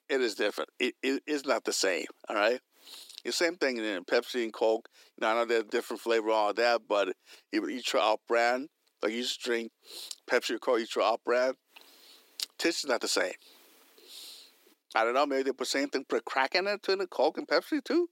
It is different. It, it is not the same. All right, it's the same thing in Pepsi and Coke. Now I know they're different flavor, all that, but if you try out brand. Like you just drink Pepsi or Coke, you try out brand. Taste is not the same. I don't know. Maybe they put the same thing, put crack in it to the Coke and Pepsi too.